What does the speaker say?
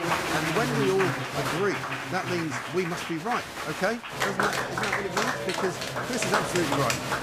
And when we all agree, that means we must be right. Okay? Doesn't that isn't that what it means? Because Chris is absolutely right.